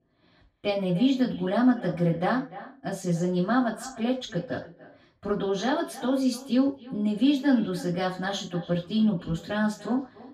Те не виждат голямата града, а се занимават с клечката. Продължават с този стил, невиждан до сега в нашето партийно пространство,